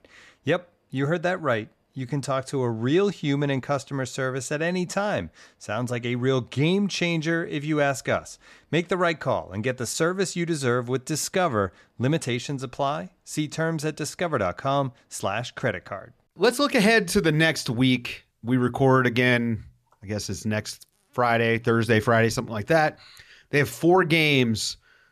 Yep, you heard that right. You can talk to a real human in customer service at any time. Sounds like a real game changer if you ask us. Make the right call and get the service you deserve with Discover. Limitations apply. See terms at discover.com/slash credit card. Let's look ahead to the next week. We record again. I guess it's next Friday, Thursday, Friday, something like that. They have four games